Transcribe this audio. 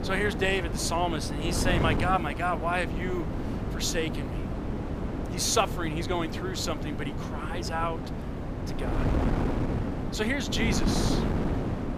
So here's David, the psalmist, and he's saying, My God, my God, why have you forsaken me? He's suffering, he's going through something, but he cries out to God. So here's Jesus